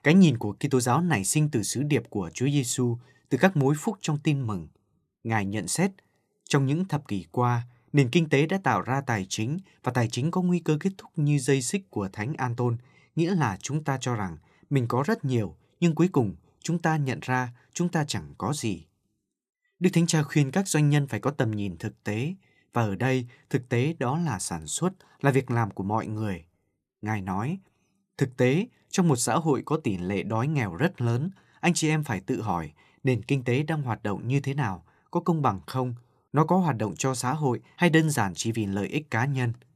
cái nhìn của Kitô giáo nảy sinh từ sứ điệp của Chúa Giêsu từ các mối phúc trong tin mừng. Ngài nhận xét, trong những thập kỷ qua, nền kinh tế đã tạo ra tài chính và tài chính có nguy cơ kết thúc như dây xích của Thánh An Tôn, nghĩa là chúng ta cho rằng mình có rất nhiều, nhưng cuối cùng chúng ta nhận ra chúng ta chẳng có gì. Đức Thánh Cha khuyên các doanh nhân phải có tầm nhìn thực tế, và ở đây thực tế đó là sản xuất, là việc làm của mọi người. Ngài nói, thực tế, trong một xã hội có tỷ lệ đói nghèo rất lớn, anh chị em phải tự hỏi nền kinh tế đang hoạt động như thế nào, có công bằng không, nó có hoạt động cho xã hội hay đơn giản chỉ vì lợi ích cá nhân.